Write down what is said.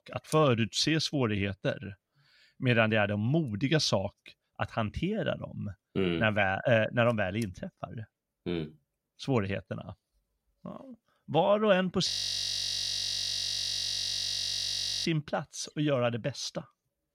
att förutse svårigheter, medan det är de modiga sak att hantera dem mm. när, vä- äh, när de väl inträffar. Mm. Svårigheterna. Ja. Var och en på sin plats och göra det bästa.